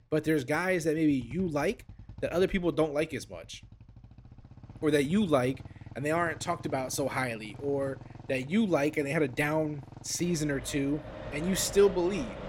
but there's guys that maybe you like that other people don't like as much or that you like and they aren't talked about so highly or that you like and they had a down season or two and you still believe